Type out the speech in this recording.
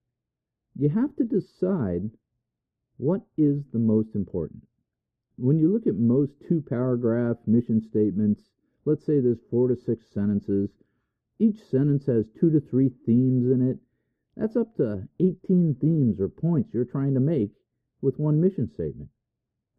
you have to decide what is the most important. When you look at most two paragraph mission statements, let's say there's four to six sentences. Each sentence has two to three themes in it. That's up to 18 themes or points you're trying to make with one mission statement.